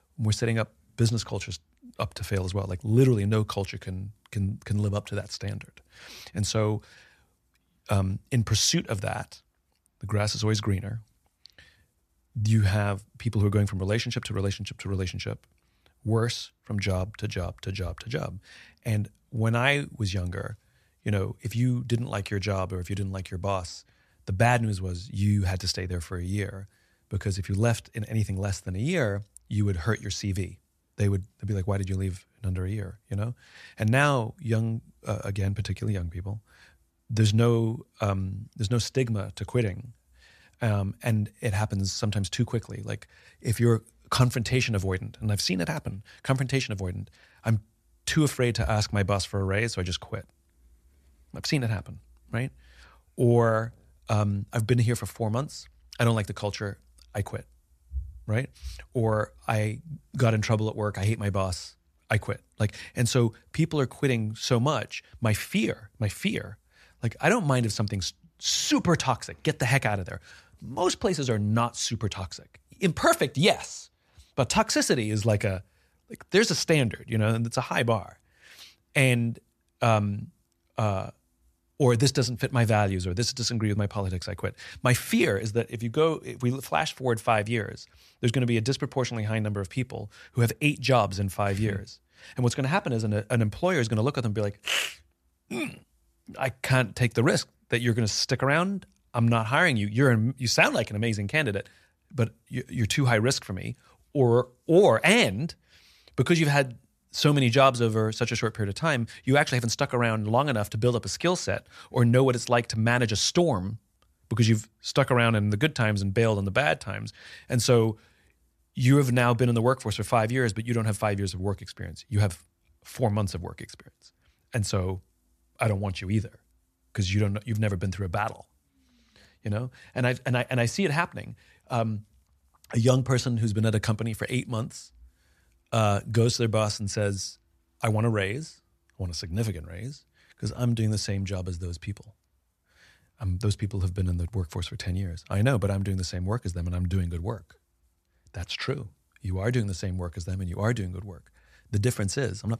We're setting up business cultures up to fail as well. Like literally, no culture can can can live up to that standard. And so, um, in pursuit of that, the grass is always greener. You have people who are going from relationship to relationship to relationship worse from job to job to job to job and when i was younger you know if you didn't like your job or if you didn't like your boss the bad news was you had to stay there for a year because if you left in anything less than a year you would hurt your cv they would they'd be like why did you leave in under a year you know and now young uh, again particularly young people there's no um there's no stigma to quitting um and it happens sometimes too quickly like if you're confrontation avoidant and i've seen it happen confrontation avoidant i'm too afraid to ask my boss for a raise so i just quit i've seen it happen right or um, i've been here for four months i don't like the culture i quit right or i got in trouble at work i hate my boss i quit like and so people are quitting so much my fear my fear like i don't mind if something's super toxic get the heck out of there most places are not super toxic imperfect yes but toxicity is like a, like there's a standard, you know, and it's a high bar. and, um, uh, or this doesn't fit my values or this disagrees with my politics, i quit. my fear is that if you go, if we flash forward five years, there's going to be a disproportionately high number of people who have eight jobs in five years. Mm-hmm. and what's going to happen is an, an employer is going to look at them and be like, mm, i can't take the risk that you're going to stick around. i'm not hiring you. You're, you sound like an amazing candidate, but you're too high risk for me. Or, or, and because you've had so many jobs over such a short period of time, you actually haven't stuck around long enough to build up a skill set or know what it's like to manage a storm because you've stuck around in the good times and bailed in the bad times, and so you have now been in the workforce for five years, but you don't have five years of work experience; you have four months of work experience, and so I don't want you either because you don't—you've never been through a battle, you know—and I—and I—and I see it happening. Um, a young person who's been at a company for eight months uh, goes to their boss and says, I want a raise, I want a significant raise, because I'm doing the same job as those people. I'm, those people have been in the workforce for 10 years. I know, but I'm doing the same work as them and I'm doing good work. That's true. You are doing the same work as them and you are doing good work. The difference is, I'm